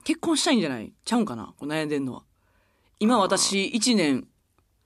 ん。結婚したいんじゃないちゃうかな悩んでるのは。今私1年